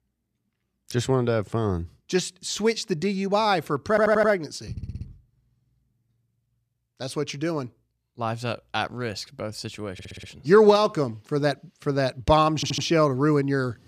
Just wanted to have fun. Just switch the DUI for pregnancy. That's what you're doing. Lives at at risk, both situations. You're welcome for that for that bombshell to ruin your